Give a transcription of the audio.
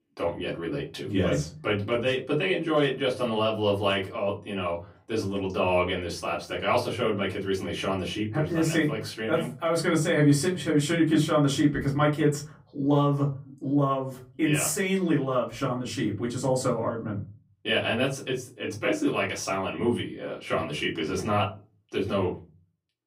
don't yet relate to. Yes. But, but but they but they enjoy it just on the level of like, oh, you know, there's a little dog and there's slapstick. I also showed my kids recently Sean the Sheep, which have, is you on see, Netflix streaming. I was gonna say, have you, have you shown your kids Sean the Sheep? Because my kids love, love, insanely yeah. love Sean the Sheep, which is also Ardman. Yeah, and that's it's it's basically like a silent movie, uh, Shaun Sean the Sheep, because it's not there's no